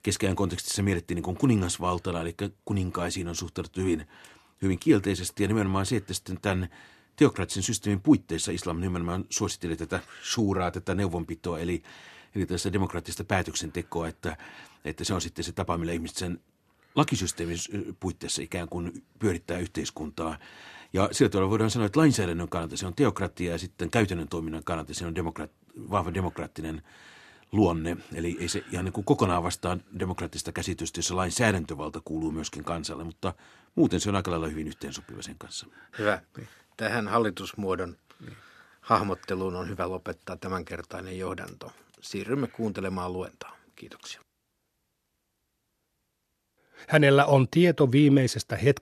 keskään kontekstissa mietittiin niin kuningasvaltana, eli kuninkaisiin on suhtauduttu hyvin, hyvin kielteisesti, ja nimenomaan se, että sitten tämän teokraattisen systeemin puitteissa islam nimenomaan suositteli tätä suuraa tätä neuvonpitoa, eli eli tässä demokraattista päätöksentekoa, että, että, se on sitten se tapa, millä ihmiset sen lakisysteemin puitteissa ikään kuin pyörittää yhteiskuntaa. Ja sillä tavalla voidaan sanoa, että lainsäädännön kannalta se on teokratia ja sitten käytännön toiminnan kannalta se on demokra- vahva demokraattinen luonne. Eli ei se ihan niin kuin kokonaan vastaan demokraattista käsitystä, jossa lainsäädäntövalta kuuluu myöskin kansalle, mutta muuten se on aika lailla hyvin yhteensopiva sen kanssa. Hyvä. Tähän hallitusmuodon hahmotteluun on hyvä lopettaa tämänkertainen johdanto siirrymme kuuntelemaan luentaa. Kiitoksia. Hänellä on tieto viimeisestä